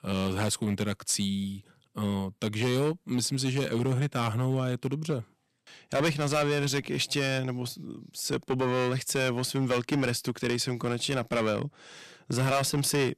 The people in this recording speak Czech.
s hezkou interakcí. A, takže jo, myslím si, že eurohry táhnou a je to dobře. Já bych na závěr řekl ještě, nebo se pobavil lehce o svém velkém restu, který jsem konečně napravil. Zahrál jsem si